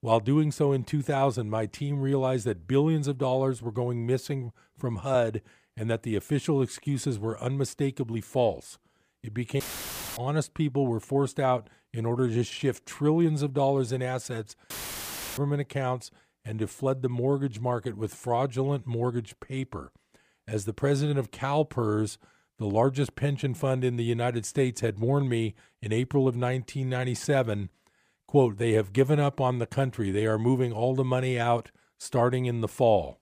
While doing so in 2000, my team realized that billions of dollars were going missing from HUD and that the official excuses were unmistakably false. It became honest people were forced out in order to shift trillions of dollars in assets government accounts and to flood the mortgage market with fraudulent mortgage paper. As the president of CalPERS, the largest pension fund in the United States had warned me in April of nineteen ninety seven quote they have given up on the country, they are moving all the money out, starting in the fall,